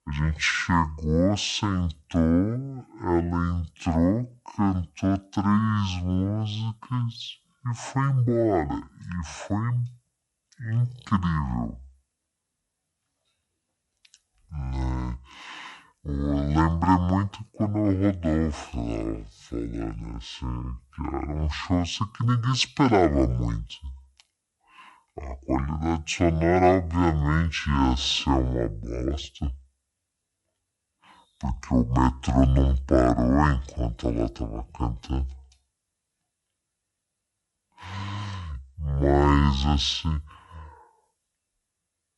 A gente chegou, sentou, ela entrou, cantou três músicas e foi embora. E foi incrível né, eu lembrei muito quando o Rodolfo tava falando assim, que era um show que ninguém esperava muito a qualidade sonora obviamente ia ser uma bosta porque o metrô não parou enquanto ela estava cantando mas